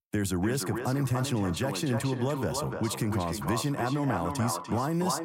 There's a risk of unintentional injection into a blood vessel, which can cause vision abnormalities, blindness,